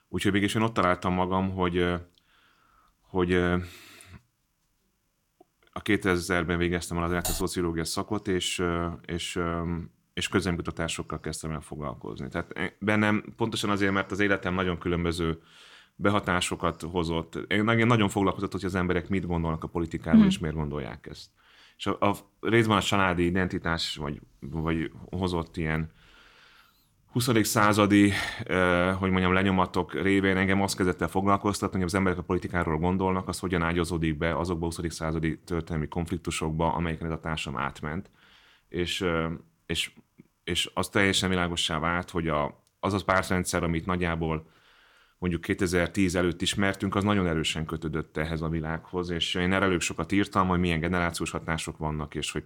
Úgyhogy mégis én ott találtam magam, hogy, hogy a 2000-ben végeztem el az a szociológiai szakot, és, és, és kezdtem el foglalkozni. Tehát bennem pontosan azért, mert az életem nagyon különböző Behatásokat hozott. Én Nagyon foglalkozott, hogy az emberek mit gondolnak a politikáról mm-hmm. és miért gondolják ezt. És a, a részben a családi identitás, vagy, vagy hozott ilyen 20. századi, hogy mondjam, lenyomatok révén, engem az kezdett el foglalkoztatni, hogy az emberek a politikáról gondolnak, az hogyan ágyazódik be azokba a 20. századi történelmi konfliktusokba, amelyeken ez a társam átment. És, és, és az teljesen világossá vált, hogy az a párrendszer, amit nagyjából mondjuk 2010 előtt ismertünk, az nagyon erősen kötődött ehhez a világhoz, és én erre előbb sokat írtam, hogy milyen generációs hatások vannak, és hogy